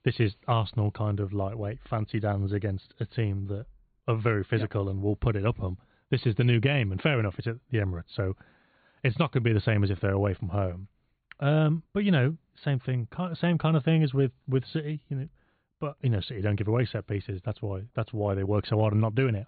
this is Arsenal kind of lightweight fancy dance against a team that. Are very physical yep. and we will put it up. on this is the new game and fair enough. It's at the Emirates, so it's not going to be the same as if they're away from home. Um, but you know, same thing, same kind of thing as with with City. You know, but you know, City don't give away set pieces. That's why that's why they work so hard and not doing it.